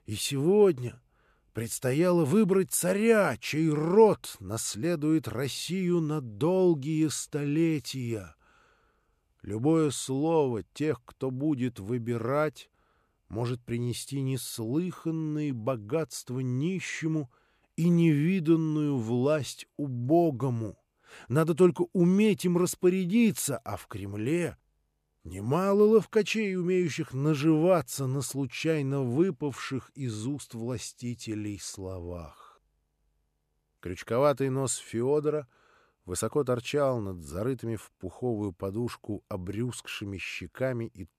И сегодня предстояло выбрать царя, чей род наследует Россию на долгие столетия. Любое слово тех, кто будет выбирать, может принести неслыханные богатства нищему и невиданную власть убогому. Надо только уметь им распорядиться, а в Кремле немало ловкачей, умеющих наживаться на случайно выпавших из уст властителей словах. Крючковатый нос Феодора высоко торчал над зарытыми в пуховую подушку обрюзгшими щеками и